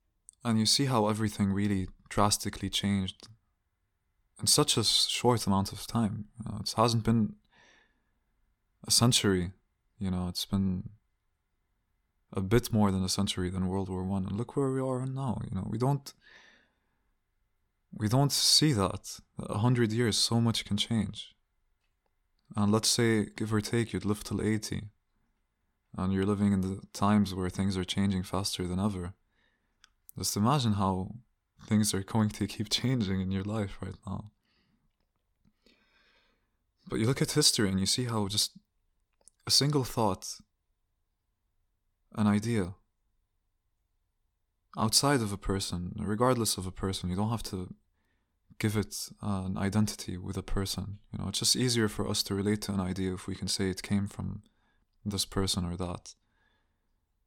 and you see how everything really drastically changed in such a short amount of time you know, it hasn't been a century you know it's been a bit more than a century than world war 1 and look where we are now you know we don't we don't see that. A hundred years so much can change. And let's say, give or take, you'd live till eighty and you're living in the times where things are changing faster than ever. Just imagine how things are going to keep changing in your life right now. But you look at history and you see how just a single thought, an idea outside of a person, regardless of a person, you don't have to give it uh, an identity with a person, you know, it's just easier for us to relate to an idea if we can say it came from this person or that.